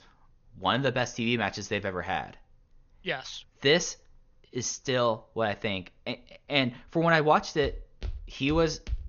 one of the best tv matches they've ever had Yes, this is still what I think. And, and for when I watched it, he was